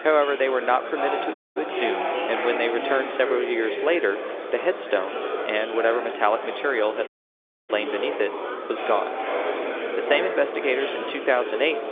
However, they were not permitted to exhume, and when they returned several years later, the headstone, and whatever metallic material had lain beneath it, was gone. The same investigators in 2008